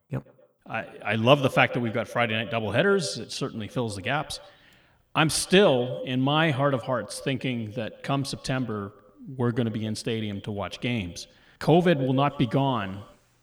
Yep, I I love the fact that we've got Friday night double headers. It certainly fills the gaps. I'm still in my heart of hearts thinking that come September we're going to be in stadium to watch games. COVID will not be gone,